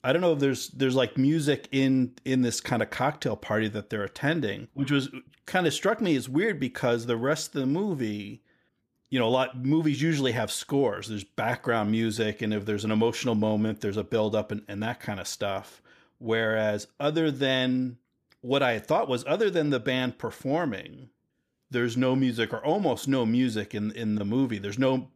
I don't know if there's there's like music in in this kind of cocktail party that they're attending, which was kind of struck me as weird because the rest of the movie, you know, a lot movies usually have scores. There's background music and if there's an emotional moment, there's a build-up and, and that kind of stuff. Whereas other than what I thought was other than the band performing, there's no music or almost no music in, in the movie. there's no